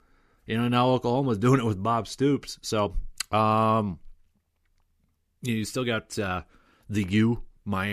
you know now Oklahoma's doing it with Bob Stoops so um you, know, you still got uh the U